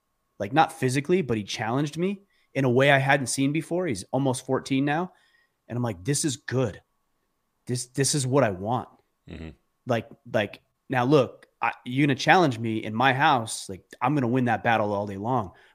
Like not physically, but he challenged me in a way I hadn't seen before. He's almost 14 now, and I'm like, this is good. This this is what I want. Mm -hmm. Like like now, look, you're gonna challenge me in my house. Like I'm gonna win that battle all day long.